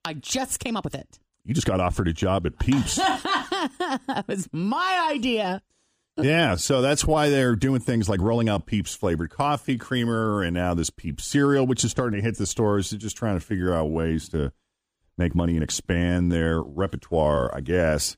I just came up with it. You just got offered a job at Peeps. that was my idea. Yeah, so that's why they're doing things like rolling out Peeps flavored coffee creamer, and now this Peeps cereal, which is starting to hit the stores. They're just trying to figure out ways to make money and expand their repertoire. I guess,